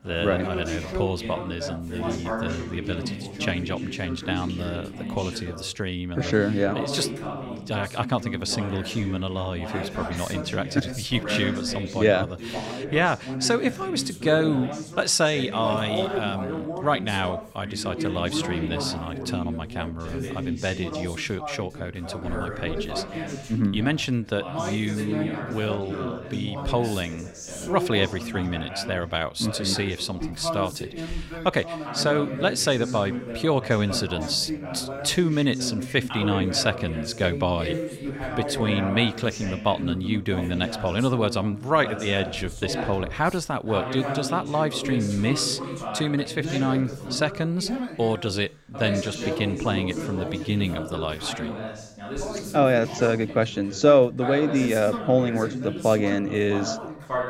the, right. I don't know the pause button is, and the, the, the ability to change up and change down the, the quality of the stream, and For the, sure. yeah. it's just I, I can't think of a single human alive who's probably not interacted with YouTube at some point yeah. or other. Yeah, so if I was to go. Let's say I, um, right now, I decide to live stream this and I turn on my camera and I've embedded your shortcode short into one of my pages. Mm-hmm. You mentioned that you will be polling roughly every three minutes, thereabouts, mm-hmm. to see if something started. Okay, so let's say that by pure coincidence, t- two minutes and 59 seconds go by between me clicking the button and you doing the next poll. In other words, I'm right at the edge of this poll. How does that work? Do, does that live stream miss 2 minutes 59 seconds? Or does it then just begin playing it from the beginning of the live stream? Oh, yeah, that's a good question. So the way the uh, polling works with the plugin is